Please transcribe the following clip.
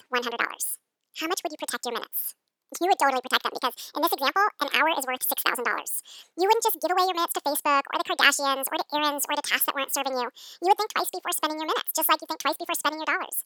$100. How much would you protect your minutes? You would totally protect them because, in this example, an hour is worth $6,000. You wouldn't just give away your minutes to Facebook or the Kardashians or to errands or to tasks that weren't serving you. You would think twice before spending your minutes, just like you think twice before spending your dollars.